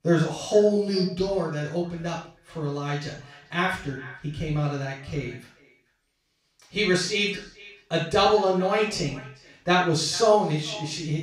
There's a whole new door that opened up for Elijah after he came out of that cave. He received a double anointing that was sown.